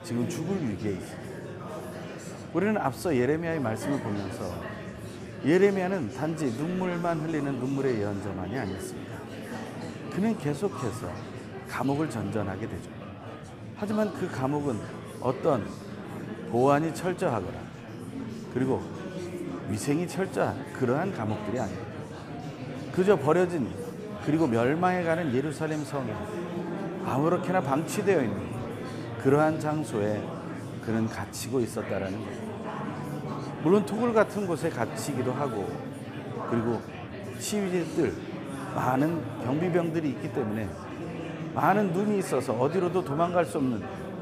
지금 죽을 위기에 있어요. 우리는 앞서 예레미아의 말씀을 보면서 예레미아는 단지 눈물만 흘리는 눈물의 예언자만이 아니었습니다. 그는 계속해서 감옥을 전전하게 되죠. 하지만 그 감옥은 어떤 보안이 철저하거나 그리고 위생이 철저한 그러한 감옥들이 아닙니다. 그저 버려진 그리고 멸망해가는 예루살렘 성에 아무렇게나 방치되어 있는 그러한 장소에 그는 갇히고 있었다라는 거죠. 물론 토굴 같은 곳에 갇히기도 하고 그리고 시위제들 많은 경비병들이 있기 때문에 많은 눈이 있어서 어디로도 도망갈 수 없는